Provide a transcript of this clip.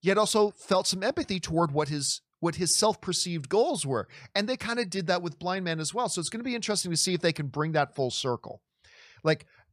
yet also felt some empathy toward what his what his self perceived goals were. And they kind of did that with Blind Man as well. So it's going to be interesting to see if they can bring that full circle. Like